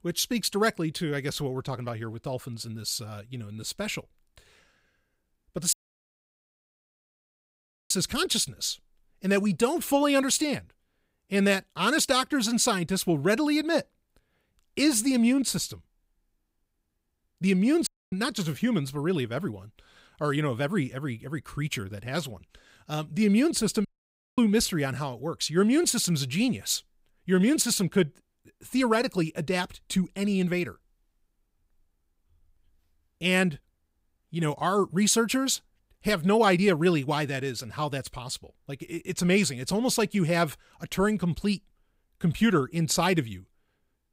Which speaks directly to, I guess, what we're talking about here with dolphins in this, uh, you know, in this special. But the mysterious as consciousness, and that we don't fully understand, and that honest doctors and scientists will readily admit, is the immune system. The immune system, not just of humans, but really of everyone or you know of every every every creature that has one um, the immune system absolute mystery on how it works your immune system is a genius your immune system could theoretically adapt to any invader and you know our researchers have no idea really why that is and how that's possible like it's amazing it's almost like you have a Turing complete computer inside of you